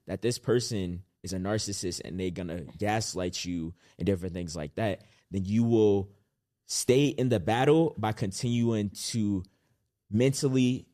that this person is a narcissist and they're gonna gaslight you and different things like that, then you will stay in the battle by continuing to mentally